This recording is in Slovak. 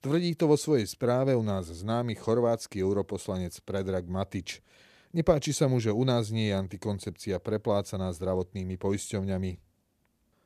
Tvrdí to vo svojej správe u nás známy chorvátsky europoslanec Predrag Matič. Nepáči sa mu, že u nás nie je antikoncepcia preplácaná zdravotnými poisťovňami.